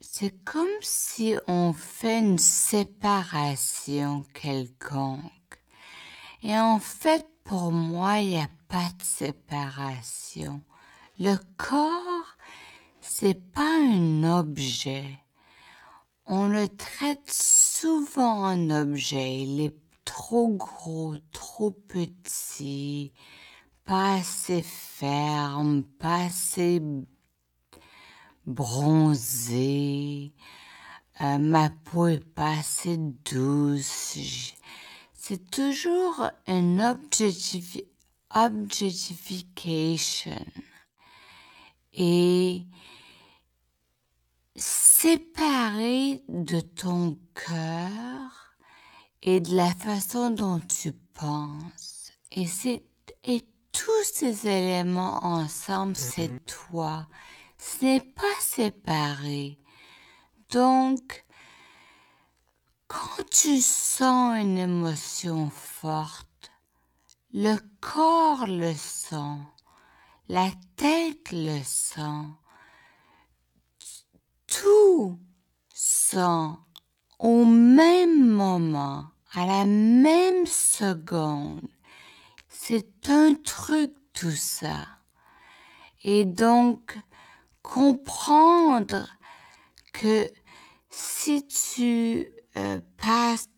c'est comme si on fait une séparation quelconque. Et en fait, pour moi, il n'y a pas de séparation. Le corps, ce n'est pas un objet. On le traite souvent en objet. Il est trop gros, trop petit, pas assez ferme, pas assez bronzé, euh, ma peau est pas assez douce. J- c'est toujours une objectif- objectification. Et séparer de ton cœur et de la façon dont tu penses. Et, c'est, et tous ces éléments ensemble, c'est mm-hmm. toi. Ce n'est pas séparé. Donc, quand tu sens une émotion forte, le corps le sent, la tête le sent, tu, tout au même moment, à la même seconde c'est un truc tout ça et donc comprendre que si tu passes